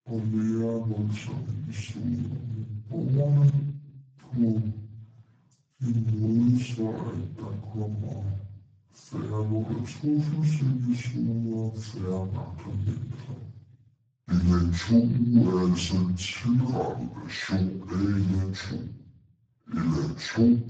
og lærer voldsomme episoder med borgerne på en måde, så at der kommer færre vold- og trusselsepisoder og færre magtanvendelser. LA2 u er altså en tilrettet version af LA2. LA2,